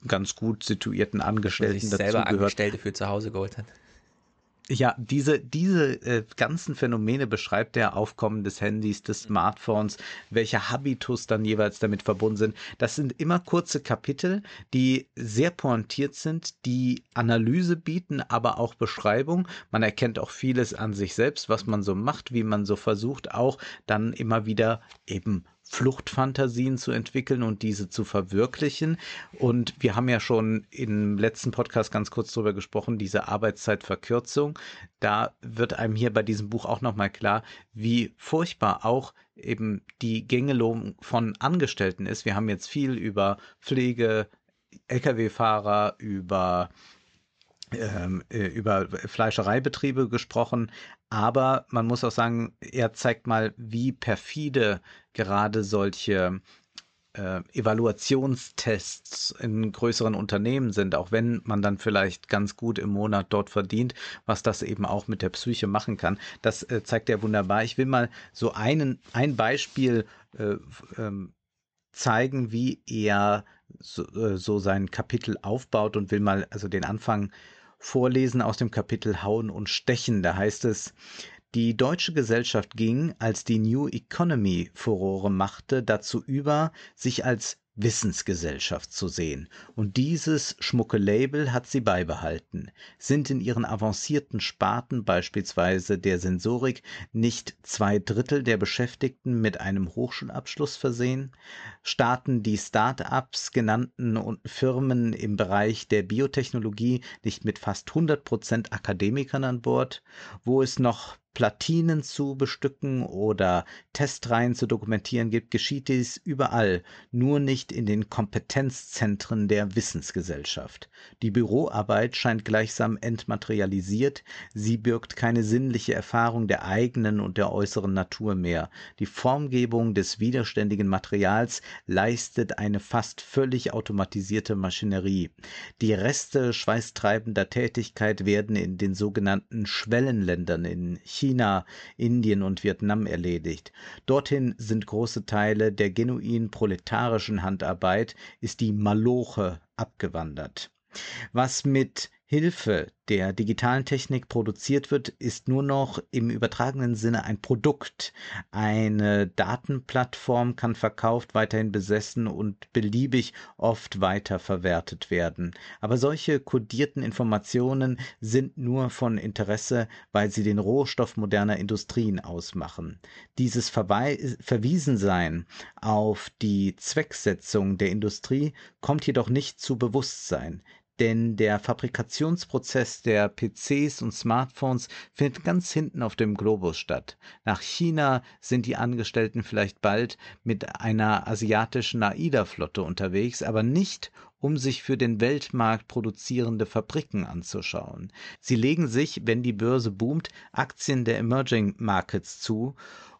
ganz gut situierten Angestellten dazu gehört. Angestellte für zu Hause hat ja diese diese äh, ganzen Phänomene beschreibt der Aufkommen des Handys des Smartphones welche Habitus dann jeweils damit verbunden sind das sind immer kurze Kapitel die sehr pointiert sind die Analyse bieten aber auch Beschreibung man erkennt auch vieles an sich selbst was man so macht wie man so versucht auch dann immer wieder eben Fluchtfantasien zu entwickeln und diese zu verwirklichen. Und wir haben ja schon im letzten Podcast ganz kurz darüber gesprochen, diese Arbeitszeitverkürzung. Da wird einem hier bei diesem Buch auch nochmal klar, wie furchtbar auch eben die Gängelohnung von Angestellten ist. Wir haben jetzt viel über Pflege, Lkw-Fahrer, über über Fleischereibetriebe gesprochen. Aber man muss auch sagen, er zeigt mal, wie perfide gerade solche äh, Evaluationstests in größeren Unternehmen sind. Auch wenn man dann vielleicht ganz gut im Monat dort verdient, was das eben auch mit der Psyche machen kann. Das äh, zeigt er wunderbar. Ich will mal so einen, ein Beispiel äh, äh, zeigen, wie er so, äh, so sein Kapitel aufbaut und will mal also den Anfang vorlesen aus dem Kapitel Hauen und Stechen. Da heißt es Die deutsche Gesellschaft ging, als die New Economy Furore machte, dazu über, sich als Wissensgesellschaft zu sehen. Und dieses schmucke Label hat sie beibehalten. Sind in ihren avancierten Sparten, beispielsweise der Sensorik, nicht zwei Drittel der Beschäftigten mit einem Hochschulabschluss versehen? Starten die Start-ups genannten und Firmen im Bereich der Biotechnologie nicht mit fast 100 Prozent Akademikern an Bord? Wo es noch. Platinen zu bestücken oder Testreihen zu dokumentieren gibt, geschieht dies überall, nur nicht in den Kompetenzzentren der Wissensgesellschaft. Die Büroarbeit scheint gleichsam entmaterialisiert. Sie birgt keine sinnliche Erfahrung der eigenen und der äußeren Natur mehr. Die Formgebung des widerständigen Materials leistet eine fast völlig automatisierte Maschinerie. Die Reste schweißtreibender Tätigkeit werden in den sogenannten Schwellenländern in China, Indien und Vietnam erledigt. Dorthin sind große Teile der genuinen proletarischen Handarbeit ist die Maloche abgewandert. Was mit Hilfe der digitalen Technik produziert wird, ist nur noch im übertragenen Sinne ein Produkt. Eine Datenplattform kann verkauft, weiterhin besessen und beliebig oft weiterverwertet werden. Aber solche kodierten Informationen sind nur von Interesse, weil sie den Rohstoff moderner Industrien ausmachen. Dieses Verweis- Verwiesensein auf die Zwecksetzung der Industrie kommt jedoch nicht zu Bewusstsein. Denn der Fabrikationsprozess der PCs und Smartphones findet ganz hinten auf dem Globus statt. Nach China sind die Angestellten vielleicht bald mit einer asiatischen AIDA-Flotte unterwegs, aber nicht, um sich für den Weltmarkt produzierende Fabriken anzuschauen. Sie legen sich, wenn die Börse boomt, Aktien der Emerging Markets zu,